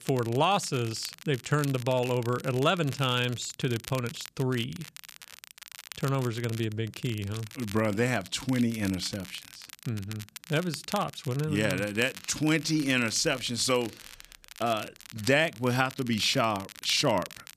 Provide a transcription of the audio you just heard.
four losses, they've turned the ball over 11 times to the opponent's three. Turnovers are going to be a big key, huh? Bro, they have 20 interceptions. Mm-hmm. That was tops, wasn't it? Yeah, that, that 20 interceptions. So, uh Dak will have to be sharp, sharp,